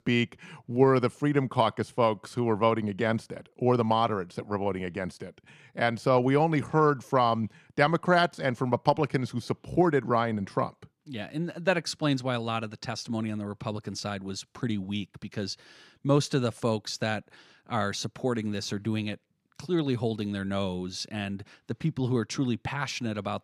were the Freedom Caucus folks who were voting against it or the moderates that were voting against it. And so, we only heard from Democrats and from Republicans who supported Ryan and Trump. Yeah, and that explains why a lot of the testimony on the Republican side was pretty weak because most of the folks that are supporting this are doing it. Clearly, holding their nose, and the people who are truly passionate about